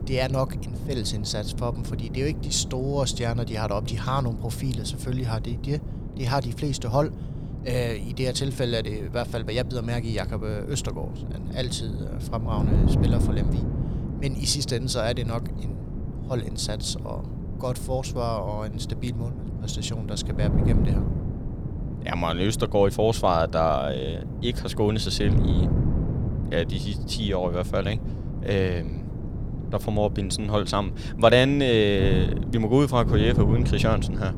det, er nok en fælles indsats for dem, fordi det er jo ikke de store stjerner, de har deroppe. De har nogle profiler, selvfølgelig har de det. Det har de fleste hold. Uh, I det her tilfælde er det i hvert fald, hvad jeg bider mærke i, Jakob Østergaard, en altid fremragende spiller for Lemvi. Men i sidste ende, så er det nok en holdindsats, og godt forsvar og en stabil målmandspræstation, der skal bære dem igennem det her. Ja, Martin går i forsvaret, der øh, ikke har skånet sig selv i ja, de sidste 10 år i hvert fald, ikke? Øh, der formår at binde sådan en hold sammen. Hvordan, øh, vi må gå ud fra KJF uden Chris Jørgensen her.